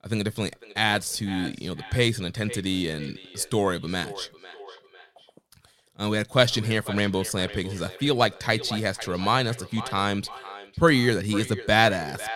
I think it definitely adds to you know the pace and intensity and the story of a match. Uh, we had a question here from Rainbow Slam Pig. says, "I feel like Tai Chi has to remind us a few times per year that he is a badass,